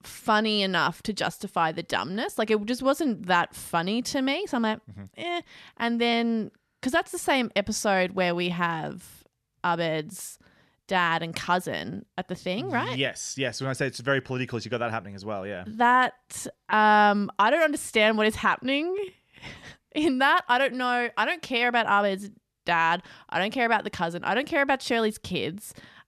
funny enough to justify the dumbness. Like, it just wasn't that funny to me. So, I'm like, mm-hmm. eh. And then, because that's the same episode where we have Abed's Dad and cousin at the thing, right? Yes, yes. When I say it's very political, you've got that happening as well, yeah. That, um, I don't understand what is happening in that. I don't know. I don't care about Abe's dad. I don't care about the cousin. I don't care about Shirley's kids.